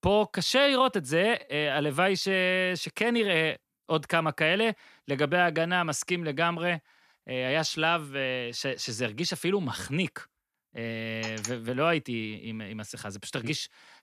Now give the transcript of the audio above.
קשה לראות את זה, הלוואי ש... שכן יראה עוד כמה כאלה. לגבי ההגנה, מסכים לגמרי, היה שלב ש... שזה הרגיש אפילו מחניק. ו... ולא הייתי עם... עם השיחה, זה פשוט הרגיש